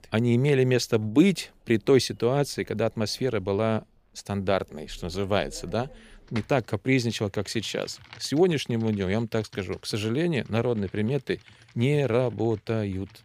Они имели место быть при той ситуации, когда атмосфера была стандартной, что называется, да? не так капризничал, как сейчас. К сегодняшнему дню, я вам так скажу, к сожалению, народные приметы не работают.